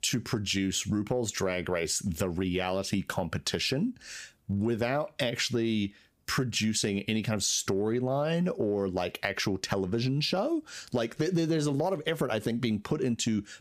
to produce RuPaul's Drag Race, the reality competition, without actually producing any kind of storyline or like actual television show. Like there's a lot of effort, I think, being put into